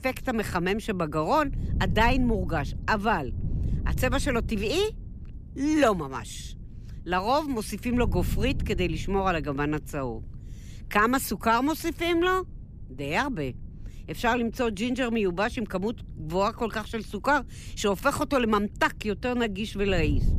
המחמם שבגרון עדיין מורגש, אבל... הצבע שלו טבעי? לא ממש. לרוב מוסיפים לו גופרית כדי לשמור על הגוון הצהוב. כמה סוכר מוסיפים לו? די הרבה. אפשר למצוא ג'ינג'ר מיובש עם כמות גבוהה כל כך של סוכר, שהופך אותו לממתק יותר נגיש ולעיס.